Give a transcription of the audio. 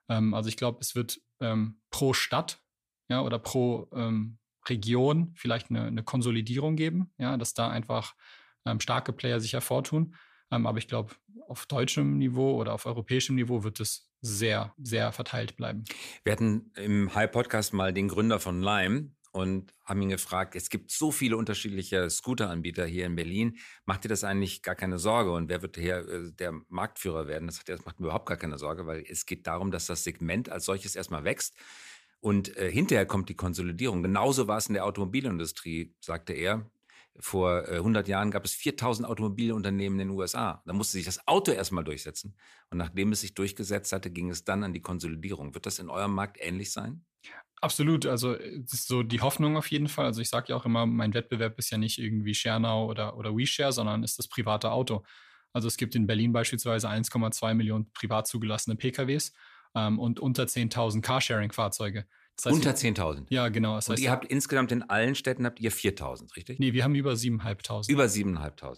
Ähm, also ich glaube, es wird ähm, pro Stadt ja, oder pro ähm, Region vielleicht eine, eine Konsolidierung geben, ja, dass da einfach ähm, starke Player sich hervortun. Ähm, aber ich glaube, auf deutschem Niveau oder auf europäischem Niveau wird es sehr, sehr verteilt bleiben. Wir hatten im HIGH-Podcast mal den Gründer von Lime. Und haben ihn gefragt, es gibt so viele unterschiedliche Scooteranbieter hier in Berlin. Macht ihr das eigentlich gar keine Sorge? Und wer wird hier der Marktführer werden? Das macht mir überhaupt gar keine Sorge, weil es geht darum, dass das Segment als solches erstmal wächst. Und äh, hinterher kommt die Konsolidierung. Genauso war es in der Automobilindustrie, sagte er. Vor äh, 100 Jahren gab es 4000 Automobilunternehmen in den USA. Da musste sich das Auto erstmal durchsetzen. Und nachdem es sich durchgesetzt hatte, ging es dann an die Konsolidierung. Wird das in eurem Markt ähnlich sein? Absolut. Also ist so die Hoffnung auf jeden Fall. Also ich sage ja auch immer, mein Wettbewerb ist ja nicht irgendwie ShareNow oder, oder WeShare, sondern ist das private Auto. Also es gibt in Berlin beispielsweise 1,2 Millionen privat zugelassene PKWs ähm, und unter 10.000 Carsharing-Fahrzeuge. Das heißt, unter ich, 10.000? Ja, genau. Das und heißt, ihr habt insgesamt in allen Städten habt ihr 4.000, richtig? Nee, wir haben über 7.500. Über 7.500.